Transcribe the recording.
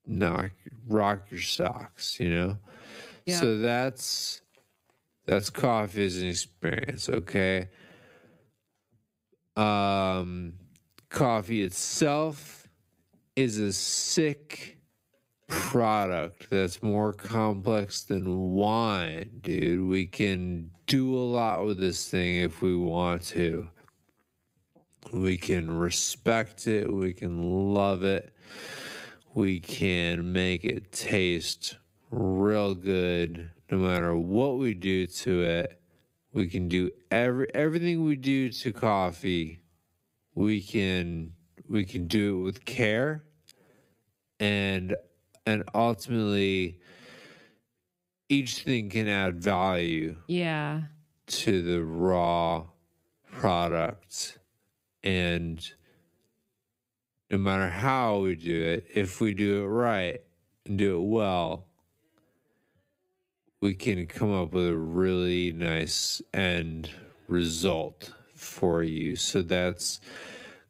knock rock your socks, you know? Yep. So that's that's coffee as an experience, okay? Um coffee itself is a sick product that's more complex than wine, dude. We can do a lot with this thing if we want to. We can respect it. We can love it. We can make it taste real good no matter what we do to it. We can do every, everything we do to coffee, we can we can do it with care and and ultimately each thing can add value. Yeah to the raw product and no matter how we do it if we do it right and do it well we can come up with a really nice end result for you so that's